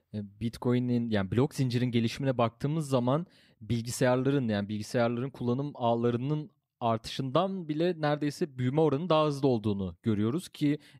Bitcoin'in yani blok zincirin gelişimine baktığımız zaman bilgisayarların yani bilgisayarların kullanım ağlarının artışından bile neredeyse büyüme oranı daha hızlı olduğunu görüyoruz ki